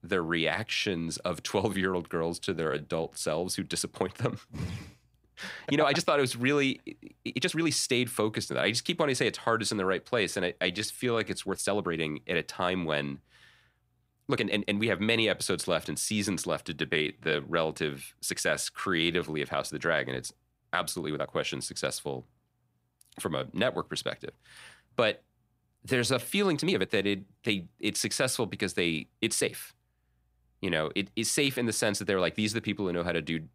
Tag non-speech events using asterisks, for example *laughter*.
the reactions of twelve-year-old girls to their adult selves who disappoint them. *laughs* you know, I just thought it was really—it it just really stayed focused on that. I just keep wanting to say it's hard is in the right place, and I, I just feel like it's worth celebrating at a time when, look, and and and we have many episodes left and seasons left to debate the relative success creatively of House of the Dragon. It's absolutely without question successful from a network perspective, but there's a feeling to me of it that it, they, it's successful because they, it's safe. you know, it, it's safe in the sense that they're like, these are the people who know how to do